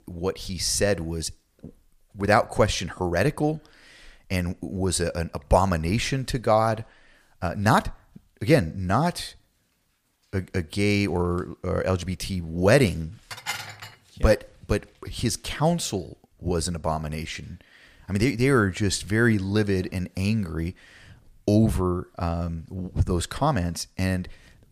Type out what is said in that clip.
what he said was without question heretical and was a, an abomination to God. Uh, not again, not a, a gay or, or LGBT wedding. Yeah. But but his counsel was an abomination. I mean, they, they were just very livid and angry. Over um, those comments, and